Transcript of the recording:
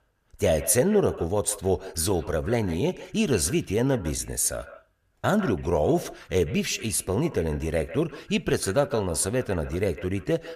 Тя е ценно ръководство за управление и развитие на бизнеса. Андрю Гроув е бивш изпълнителен директор и председател на съвета на директорите